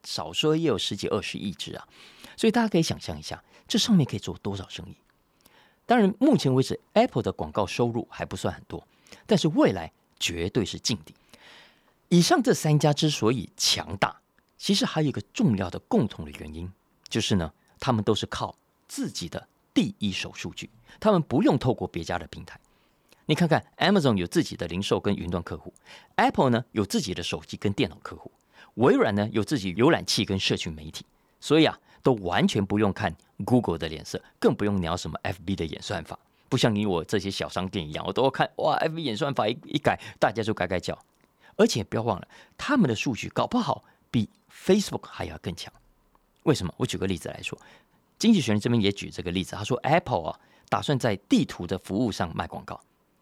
少说也有十几二十亿只啊！所以大家可以想象一下，这上面可以做多少生意。当然，目前为止 Apple 的广告收入还不算很多，但是未来绝对是劲敌。以上这三家之所以强大，其实还有一个重要的共同的原因，就是呢，他们都是靠自己的第一手数据，他们不用透过别家的平台。你看看，Amazon 有自己的零售跟云端客户，Apple 呢有自己的手机跟电脑客户，微软呢有自己浏览器跟社群媒体，所以啊，都完全不用看 Google 的脸色，更不用聊什么 FB 的演算法。不像你我这些小商店一样，我都要看哇，FB 演算法一一改，大家就改改脚。而且不要忘了，他们的数据搞不好比 Facebook 还要更强。为什么？我举个例子来说，经济学人这边也举这个例子，他说 Apple 啊，打算在地图的服务上卖广告。